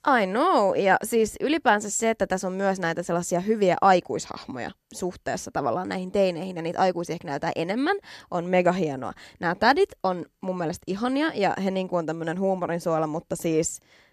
I know. ja siis ylipäänsä se, että tässä on myös näitä sellaisia hyviä aikuishahmoja suhteessa tavallaan näihin teineihin, ja niitä aikuisia ehkä näytää enemmän, on mega hienoa. Nämä tädit on mun mielestä ihania, ja he niinku on tämmönen huumorin mutta siis